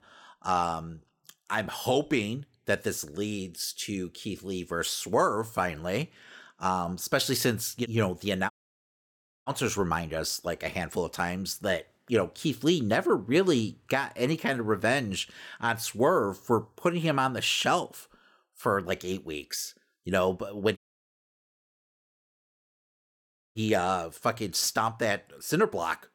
um i'm hoping that This leads to Keith Lee versus Swerve finally. Um, especially since you know the announcers remind us like a handful of times that you know Keith Lee never really got any kind of revenge on Swerve for putting him on the shelf for like eight weeks, you know, but when he uh fucking stomped that cinder block